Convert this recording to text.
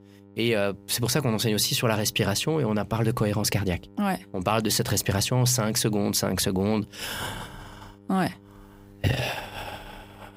Et euh, c'est pour ça qu'on enseigne aussi sur la respiration, et on en parle de cohérence cardiaque. Ouais. On parle de cette respiration en 5 secondes, 5 secondes. Ouais. Euh...